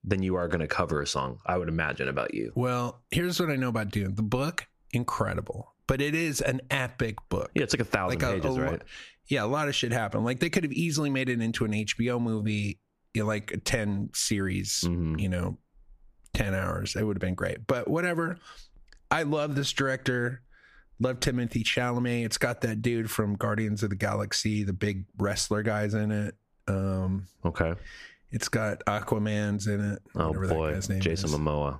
than you are going to cover a song i would imagine about you well here's what i know about you the book incredible but it is an epic book yeah it's like a thousand like pages a, a right lo- yeah, a lot of shit happened. Like they could have easily made it into an HBO movie, you know, like ten series, mm-hmm. you know, ten hours. It would have been great. But whatever. I love this director. Love Timothy Chalamet. It's got that dude from Guardians of the Galaxy, the big wrestler guys in it. Um Okay. It's got Aquaman's in it. Oh boy, that guy's name Jason is. Momoa.